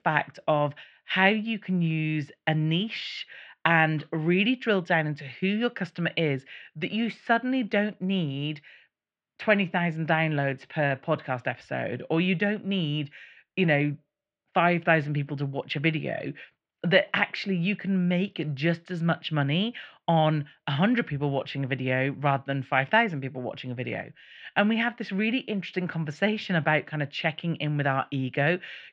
fact of how you can use a niche and really drill down into who your customer is that you suddenly don't need 20,000 downloads per podcast episode or you don't need you know 5,000 people to watch a video that actually, you can make just as much money on 100 people watching a video rather than 5,000 people watching a video. And we have this really interesting conversation about kind of checking in with our ego.